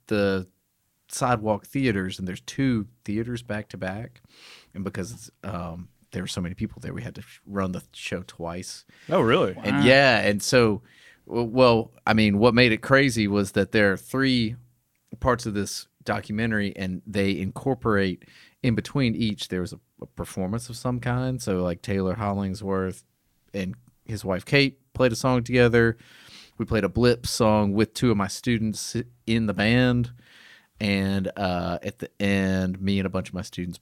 the sidewalk theaters. And there's two theaters back to back, and because um, there were so many people there, we had to run the show twice. Oh, really? Wow. And yeah, and so well, I mean, what made it crazy was that there are three parts of this documentary, and they incorporate in between each there was a, a performance of some kind so like taylor hollingsworth and his wife kate played a song together we played a blip song with two of my students in the band and uh, at the end me and a bunch of my students